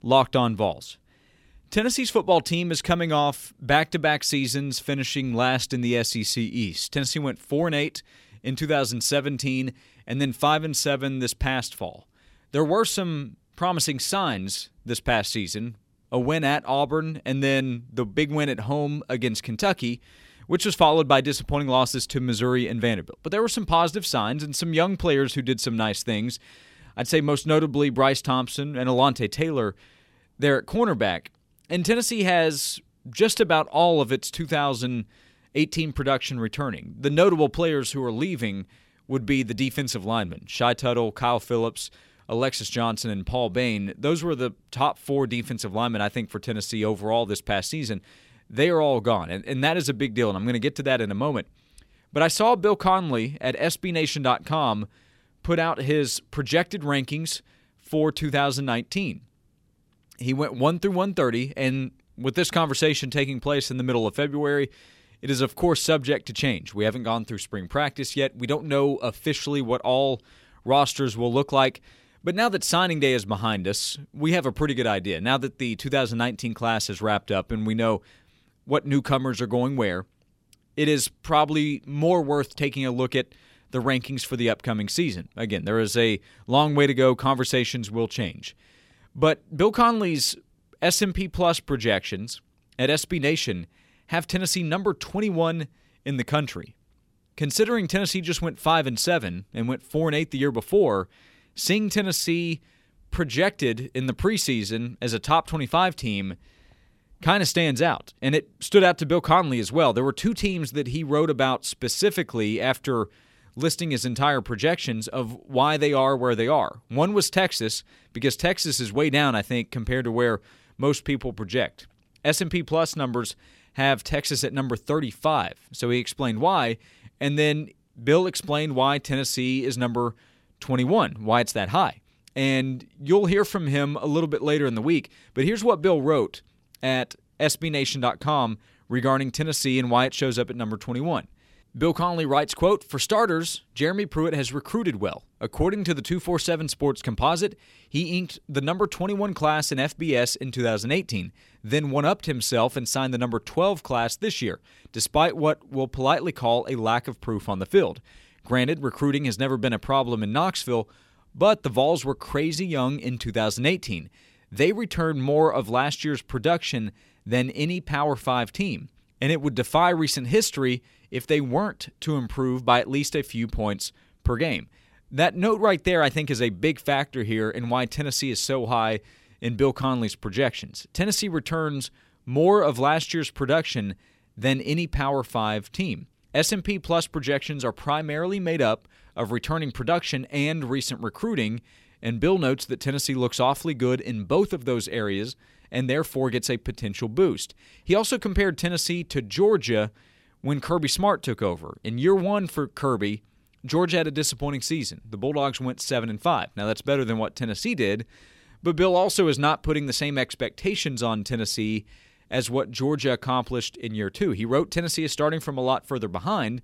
Locked On Vols. Tennessee's football team is coming off back-to-back seasons, finishing last in the SEC East. Tennessee went four and eight in 2017, and then five and seven this past fall. There were some promising signs this past season: a win at Auburn and then the big win at home against Kentucky, which was followed by disappointing losses to Missouri and Vanderbilt. But there were some positive signs, and some young players who did some nice things, I'd say most notably Bryce Thompson and Alante Taylor there at cornerback. And Tennessee has just about all of its 2018 production returning. The notable players who are leaving would be the defensive linemen Shai Tuttle, Kyle Phillips, Alexis Johnson, and Paul Bain. Those were the top four defensive linemen, I think, for Tennessee overall this past season. They are all gone. And that is a big deal, and I'm going to get to that in a moment. But I saw Bill Conley at sbnation.com put out his projected rankings for 2019. He went 1 through 130. And with this conversation taking place in the middle of February, it is, of course, subject to change. We haven't gone through spring practice yet. We don't know officially what all rosters will look like. But now that signing day is behind us, we have a pretty good idea. Now that the 2019 class is wrapped up and we know what newcomers are going where, it is probably more worth taking a look at the rankings for the upcoming season. Again, there is a long way to go. Conversations will change but bill conley's s p plus projections at sb nation have tennessee number 21 in the country considering tennessee just went 5 and 7 and went 4 and 8 the year before seeing tennessee projected in the preseason as a top 25 team kind of stands out and it stood out to bill conley as well there were two teams that he wrote about specifically after Listing his entire projections of why they are where they are. One was Texas because Texas is way down, I think, compared to where most people project. S and P Plus numbers have Texas at number 35. So he explained why, and then Bill explained why Tennessee is number 21, why it's that high. And you'll hear from him a little bit later in the week. But here's what Bill wrote at sbnation.com regarding Tennessee and why it shows up at number 21. Bill Conley writes quote For starters, Jeremy Pruitt has recruited well. According to the 247 Sports Composite, he inked the number 21 class in FBS in 2018, then one upped himself and signed the number twelve class this year, despite what we'll politely call a lack of proof on the field. Granted, recruiting has never been a problem in Knoxville, but the Vols were crazy young in 2018. They returned more of last year's production than any Power Five team. And it would defy recent history if they weren't to improve by at least a few points per game. That note right there, I think, is a big factor here in why Tennessee is so high in Bill Conley's projections. Tennessee returns more of last year's production than any Power 5 team. S Plus projections are primarily made up of returning production and recent recruiting, and Bill notes that Tennessee looks awfully good in both of those areas and therefore gets a potential boost. He also compared Tennessee to Georgia when Kirby Smart took over. In year 1 for Kirby, Georgia had a disappointing season. The Bulldogs went 7 and 5. Now that's better than what Tennessee did, but Bill also is not putting the same expectations on Tennessee as what Georgia accomplished in year 2. He wrote Tennessee is starting from a lot further behind.